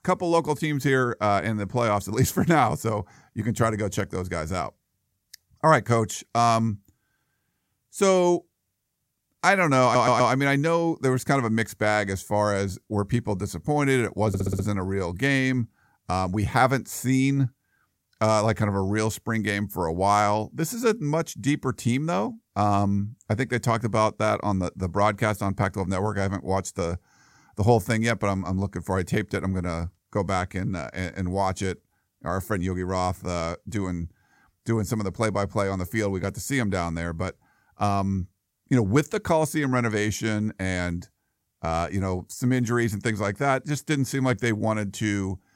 Couple local teams here uh, in the playoffs, at least for now. So you can try to go check those guys out. All right, coach. Um, so I don't know. I mean, I know there was kind of a mixed bag as far as were people disappointed. It wasn't a real game. Um, we haven't seen uh, like kind of a real spring game for a while. This is a much deeper team, though. Um, I think they talked about that on the the broadcast on pac Network. I haven't watched the the whole thing yet, but I'm, I'm looking for. I taped it. I'm gonna. Go back and, uh, and and watch it. Our friend Yogi Roth uh, doing doing some of the play by play on the field. We got to see him down there. But, um, you know, with the Coliseum renovation and, uh, you know, some injuries and things like that, it just didn't seem like they wanted to